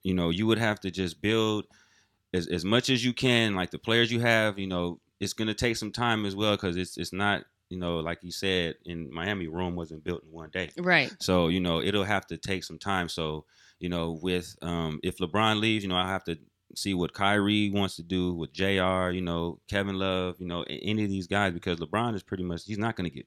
you know you would have to just build as, as much as you can. Like the players you have, you know it's gonna take some time as well because it's it's not you know like you said in Miami, Rome wasn't built in one day. Right. So you know it'll have to take some time. So you know with um, if LeBron leaves, you know I have to see what Kyrie wants to do with JR, you know, Kevin Love, you know, any of these guys because LeBron is pretty much he's not gonna get